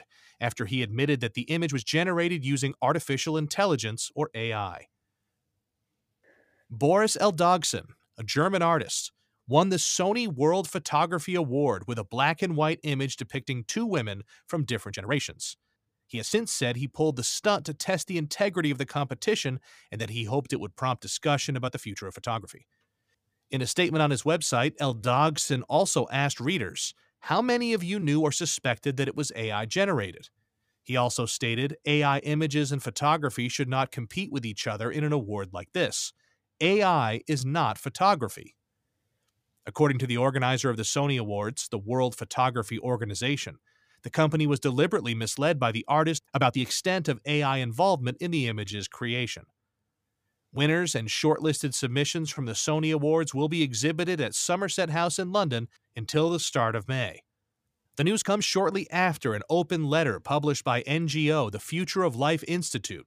after he admitted that the image was generated using artificial intelligence or AI. Boris L. Dogson, a German artist. Won the Sony World Photography Award with a black and white image depicting two women from different generations. He has since said he pulled the stunt to test the integrity of the competition and that he hoped it would prompt discussion about the future of photography. In a statement on his website, L. Dogson also asked readers, How many of you knew or suspected that it was AI generated? He also stated, AI images and photography should not compete with each other in an award like this. AI is not photography. According to the organizer of the Sony Awards, the World Photography Organization, the company was deliberately misled by the artist about the extent of AI involvement in the image's creation. Winners and shortlisted submissions from the Sony Awards will be exhibited at Somerset House in London until the start of May. The news comes shortly after an open letter published by NGO The Future of Life